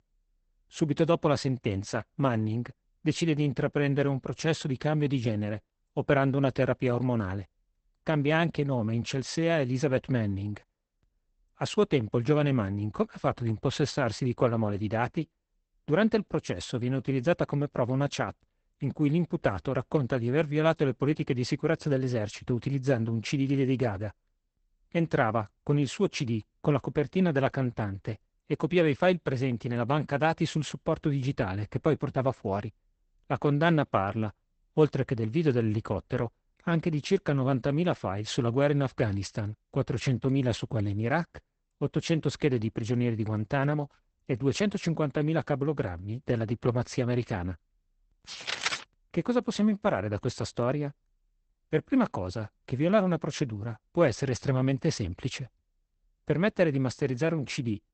Subito dopo la sentenza, Manning decide di intraprendere un processo di cambio di genere, operando una terapia ormonale. Cambia anche nome in Chelsea a Elizabeth Manning. A suo tempo, il giovane Manning, come ha fatto ad impossessarsi di quella mole di dati? Durante il processo viene utilizzata come prova una chat in cui l'imputato racconta di aver violato le politiche di sicurezza dell'esercito utilizzando un CD di Lady Gaga. Entrava, con il suo CD, con la copertina della cantante e copiava i file presenti nella banca dati sul supporto digitale che poi portava fuori. La condanna parla, oltre che del video dell'elicottero, anche di circa 90.000 file sulla guerra in Afghanistan, 400.000 su quella in Iraq, 800 schede di prigionieri di Guantanamo e 250.000 cablogrammi della diplomazia americana. Che cosa possiamo imparare da questa storia? Per prima cosa, che violare una procedura può essere estremamente semplice. Permettere di masterizzare un CD,